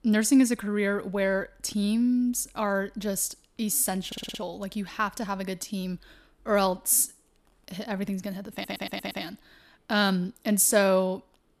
Nursing is a career where teams are just essential. Like you have to have a good team, or else everything's gonna hit the fan. Um, and so